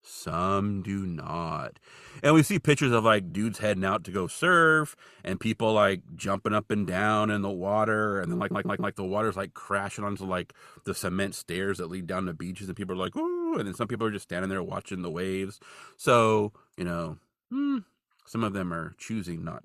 some do not and we see pictures of like dudes heading out to go surf and people like jumping up and down in the water and then like the water's like crashing onto like the cement stairs that lead down to beaches and people are like oh and then some people are just standing there watching the waves so you know hmm, some of them are choosing not